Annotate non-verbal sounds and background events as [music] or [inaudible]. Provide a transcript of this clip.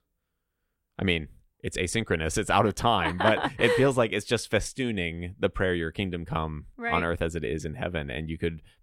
I mean, it's asynchronous, it's out of time, but [laughs] it feels like it's just festooning the prayer your kingdom come right. on earth as it is in heaven and you could